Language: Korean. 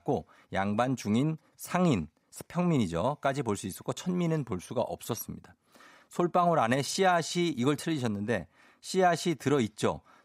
양반 중인 상인 평민이죠. 까지 볼수 있었고 천민은 볼 수가 없었습니다. 솔방울 안에 씨앗이 이걸 틀리셨는데 씨앗이 들어있죠.